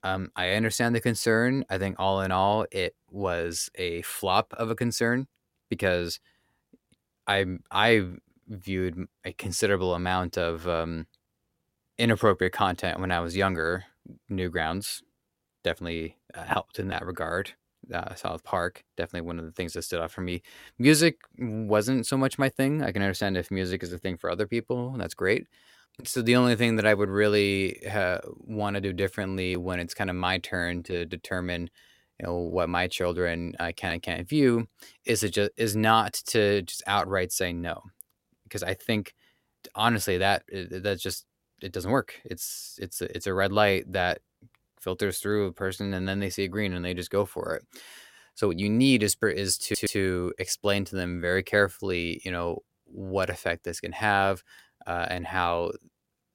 Um, I understand the concern. I think all in all, it was a flop of a concern because I, I viewed a considerable amount of um, inappropriate content when I was younger, new grounds definitely uh, helped in that regard uh, south park definitely one of the things that stood out for me music wasn't so much my thing i can understand if music is a thing for other people that's great so the only thing that i would really ha- want to do differently when it's kind of my turn to determine you know, what my children uh, can and can't view is, ju- is not to just outright say no because i think honestly that that's just it doesn't work. It's it's it's a red light that filters through a person, and then they see a green and they just go for it. So what you need is is to explain to them very carefully, you know, what effect this can have uh, and how